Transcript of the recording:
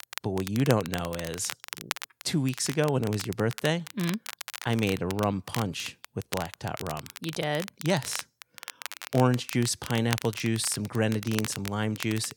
But what you don't know is two weeks ago when it was your birthday, mm-hmm. I made a rum punch. With black tot rum. You did? Yes. Orange juice, pineapple juice, some grenadine, some lime juice,